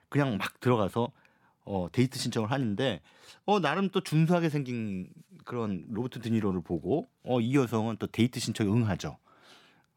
그냥 막 들어가서 어~ 데이트 신청을 하는데 어~ 나름 또 준수하게 생긴 그런 로버트 드니로를 보고 어~ 이 여성은 또 데이트 신청에 응하죠